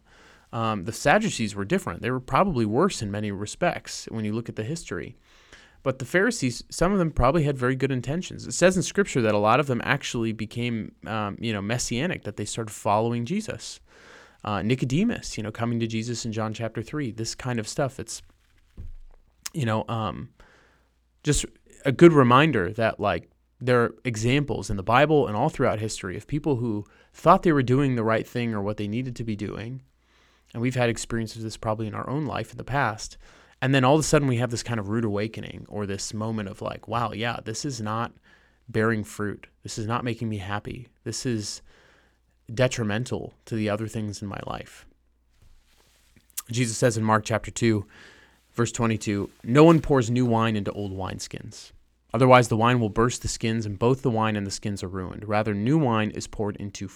the Sadducees were different; they were probably worse in many respects when you look at the history. But the Pharisees, some of them probably had very good intentions. It says in Scripture that a lot of them actually became um, you know messianic; that they started following Jesus. Uh, Nicodemus, you know, coming to Jesus in John chapter three. This kind of stuff. It's you know um, just. A good reminder that, like, there are examples in the Bible and all throughout history of people who thought they were doing the right thing or what they needed to be doing. And we've had experiences of this probably in our own life in the past. And then all of a sudden we have this kind of rude awakening or this moment of, like, wow, yeah, this is not bearing fruit. This is not making me happy. This is detrimental to the other things in my life. Jesus says in Mark chapter two verse 22 no one pours new wine into old wine skins otherwise the wine will burst the skins and both the wine and the skins are ruined rather new wine is poured into